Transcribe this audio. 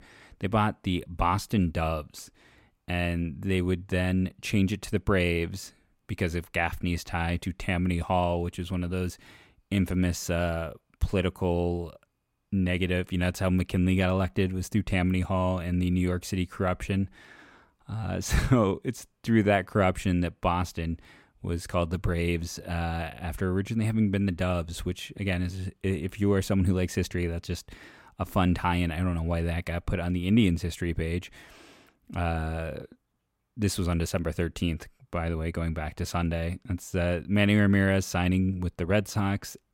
they bought the Boston Doves, and they would then change it to the Braves because of Gaffney's tie to Tammany Hall, which is one of those infamous uh, political negative, you know, that's how McKinley got elected was through Tammany Hall and the New York City corruption. Uh, so it's through that corruption that Boston was called the Braves uh, after originally having been the Doves, which again is just, if you are someone who likes history, that's just a fun tie-in. I don't know why that got put on the Indians history page. Uh, this was on December 13th by the way, going back to Sunday. That's uh, Manny Ramirez signing with the Red Sox.